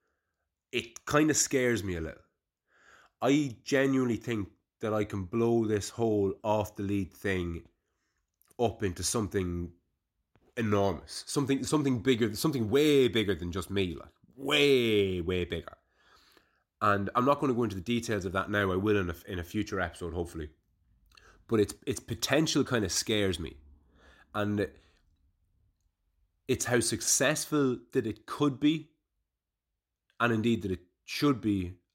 It kind of scares me a little. I genuinely think that I can blow this whole off the lead thing up into something enormous, something something bigger, something way bigger than just me, like way way bigger. And I'm not going to go into the details of that now. I will in a, in a future episode, hopefully. But it's it's potential kind of scares me, and. It, it's how successful that it could be and indeed that it should be